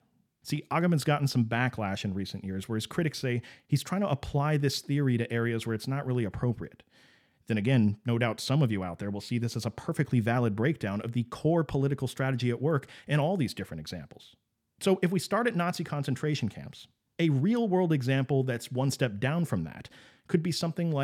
see agamemnon's gotten some backlash in recent years where his critics say he's trying to apply this theory to areas where it's not really appropriate then again no doubt some of you out there will see this as a perfectly valid breakdown of the core political strategy at work in all these different examples so if we start at nazi concentration camps a real world example that's one step down from that could be something